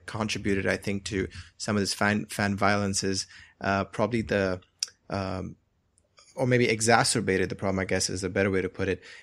contributed, I think, to some of this fan, fan violences, uh, probably the, um, or maybe exacerbated the problem, I guess is a better way to put it,